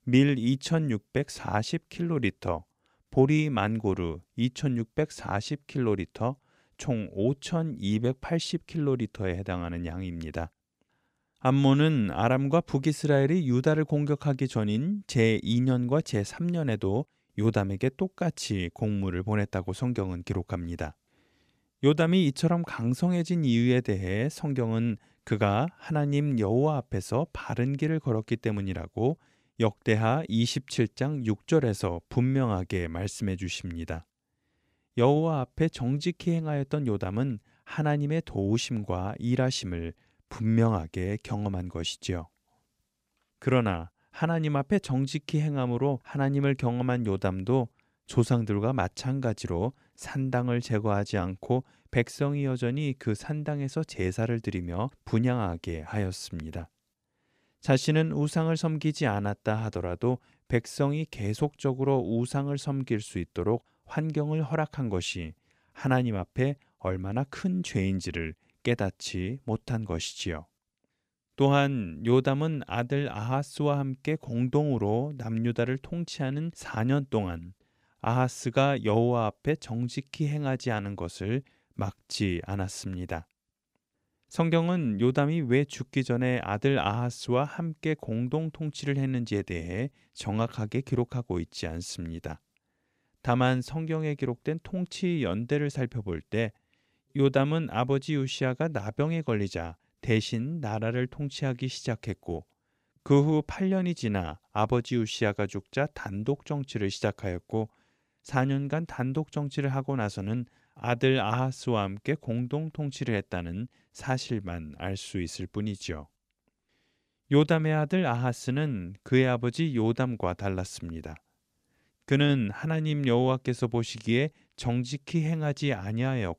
밀2 6 0 0 0로리터 보리 만고르 0 6 4 0킬0리0총5 2 8 0킬0리터에 해당하는 양입니다. 암모는 아람과 북이스라엘이 유다를 공격하기 전인 제2년과 제3년에도 요담에게 똑같이 공물을 보냈다고 성경은 기록합니다. 요담이 이처럼 강성해진 이유에 대해 성경은 그가 하나님 여호와 앞에서 바른 길을 걸었기 때문이라고 역대하 27장 6절에서 분명하게 말씀해 주십니다. 여호와 앞에 정직히 행하였던 요담은 하나님의 도우심과 일하심을 분명하게 경험한 것이지요. 그러나 하나님 앞에 정직히 행함으로 하나님을 경험한 요담도 조상들과 마찬가지로 산당을 제거하지 않고 백성이 여전히 그 산당에서 제사를 드리며 분양하게 하였습니다. 자신은 우상을 섬기지 않았다 하더라도 백성이 계속적으로 우상을 섬길 수 있도록 환경을 허락한 것이 하나님 앞에 얼마나 큰 죄인지를 깨닫지 못한 것이지요. 또한 요담은 아들 아하스와 함께 공동으로 남유다를 통치하는 4년 동안 아하스가 여호와 앞에 정직히 행하지 않은 것을 막지 않았습니다. 성경은 요담이 왜 죽기 전에 아들 아하스와 함께 공동 통치를 했는지에 대해 정확하게 기록하고 있지 않습니다. 다만 성경에 기록된 통치 연대를 살펴볼 때 요담은 아버지 유시아가 나병에 걸리자. 대신 나라를 통치하기 시작했고 그후 8년이 지나 아버지 우시아가 죽자 단독 정치를 시작하였고 4년간 단독 정치를 하고 나서는 아들 아하스와 함께 공동 통치를 했다는 사실만 알수 있을 뿐이죠 요담의 아들 아하스는 그의 아버지 요담과 달랐습니다 그는 하나님 여호와께서 보시기에 정직히 행하지